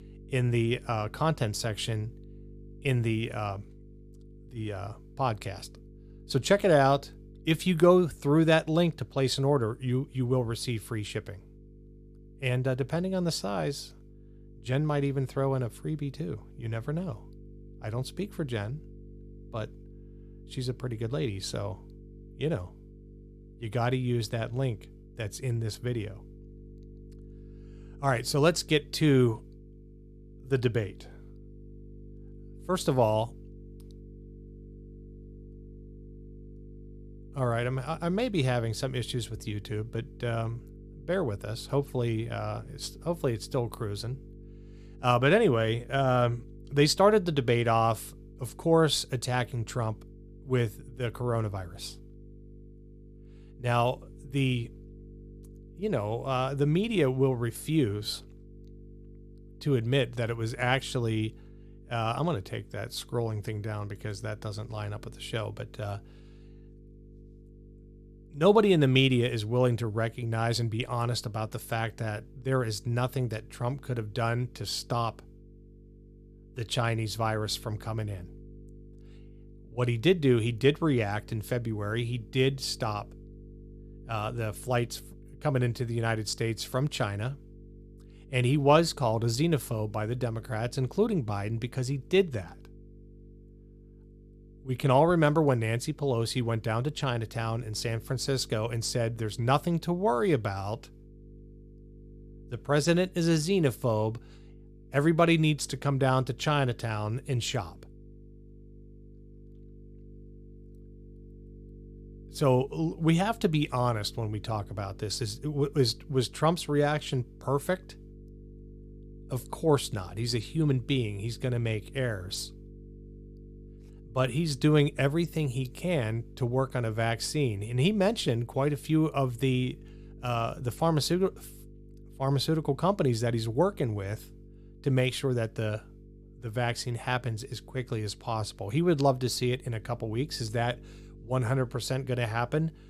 in the uh, content section in the uh, the uh, podcast, so check it out. If you go through that link to place an order, you you will receive free shipping, and uh, depending on the size, Jen might even throw in a freebie too. You never know. I don't speak for Jen, but she's a pretty good lady, so you know you got to use that link that's in this video. All right, so let's get to the debate. First of all, all right. I'm, I may be having some issues with YouTube, but um, bear with us. Hopefully, uh, it's, hopefully it's still cruising. Uh, but anyway, um, they started the debate off, of course, attacking Trump with the coronavirus. Now, the you know uh, the media will refuse to admit that it was actually. Uh, I'm going to take that scrolling thing down because that doesn't line up with the show. But uh, nobody in the media is willing to recognize and be honest about the fact that there is nothing that Trump could have done to stop the Chinese virus from coming in. What he did do, he did react in February, he did stop uh, the flights coming into the United States from China. And he was called a xenophobe by the Democrats, including Biden, because he did that. We can all remember when Nancy Pelosi went down to Chinatown in San Francisco and said, There's nothing to worry about. The president is a xenophobe. Everybody needs to come down to Chinatown and shop. So we have to be honest when we talk about this. Is, was, was Trump's reaction perfect? Of course not. He's a human being. He's going to make errors. But he's doing everything he can to work on a vaccine. And he mentioned quite a few of the uh, the pharmaceutical companies that he's working with to make sure that the, the vaccine happens as quickly as possible. He would love to see it in a couple of weeks. Is that 100% going to happen?